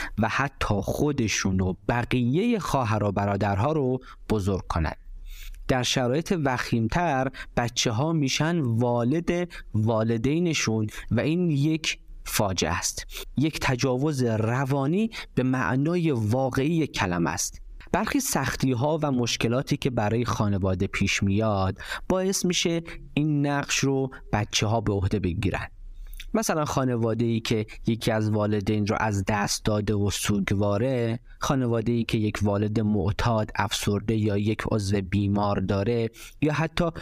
و حتی خودشون و بقیه خواهر و برادرها رو بزرگ کنند. در شرایط وخیمتر بچه ها میشن والد والدینشون و این یک فاجعه است یک تجاوز روانی به معنای واقعی کلم است برخی سختی ها و مشکلاتی که برای خانواده پیش میاد باعث میشه این نقش رو بچه ها به عهده بگیرن مثلا خانواده ای که یکی از والدین رو از دست داده و سوگواره خانواده ای که یک والد معتاد افسرده یا یک عضو بیمار داره یا حتی